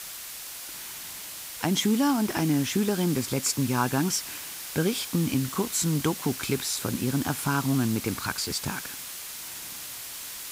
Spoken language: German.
Ein Schüler und eine Schülerin des letzten Jahrgangs Berichten in kurzen Doku-Clips von ihren Erfahrungen mit dem Praxistag.